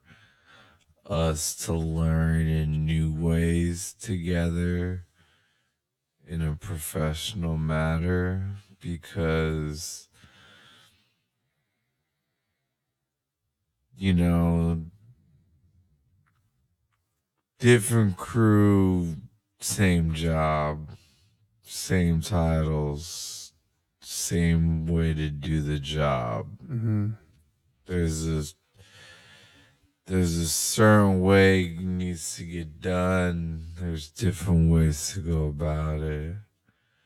us to learn in new ways together, in a professional matter, because you know, different crew, same job, same titles, same way to do the job. Mm-hmm. There's a there's a certain way it needs to get done. There's different ways to go about it.